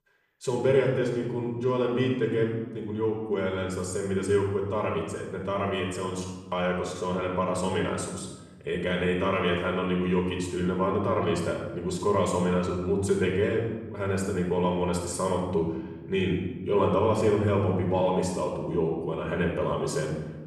se on periaatteessa niin kuin Joel Embiid tekee niin kuin joukkueellensa sen, mitä se joukkue tarvitsee, että ne tarvitsee, että se on skaaja, koska se on hänen paras ominaisuus, eikä ne ei tarvitse, että hän on niin kuin vaan ne tarvitsee sitä niin kuin mutta Mut se tekee hänestä niin kuin ollaan monesti sanottu, niin jollain tavalla siinä on helpompi valmistautua joukkueena hänen pelaamiseen,